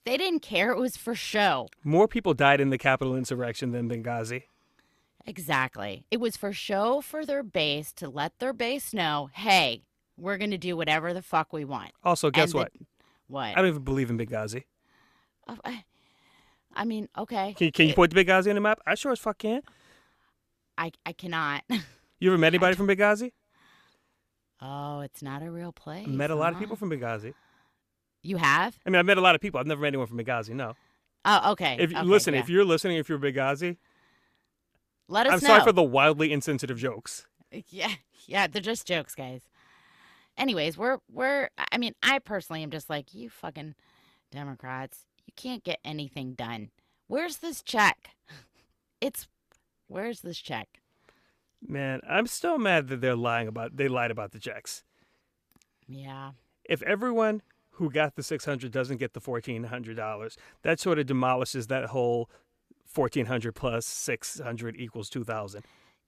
They didn't care. It was for show. More people died in the capital insurrection than Benghazi. Exactly. It was for show for their base to let their base know, hey, we're going to do whatever the fuck we want. Also, guess the- what? What? I don't even believe in Benghazi. Uh, I, I mean, okay. Can you, can you point to Benghazi on the map? I sure as fuck can. I, I cannot. you ever met anybody t- from Benghazi? Oh, it's not a real place. Met a lot on. of people from Benghazi. You have? I mean, I've met a lot of people. I've never met anyone from Benghazi. No. Oh, okay. If okay, listen, yeah. if you're listening, if you're Benghazi, let us. I'm know. sorry for the wildly insensitive jokes. Yeah, yeah, they're just jokes, guys. Anyways, we're we're. I mean, I personally am just like you, fucking Democrats. You can't get anything done. Where's this check? It's Where's this check? Man, I'm still mad that they're lying about they lied about the checks. Yeah. if everyone who got the six hundred doesn't get the fourteen hundred dollars, that sort of demolishes that whole fourteen hundred plus six hundred equals two thousand.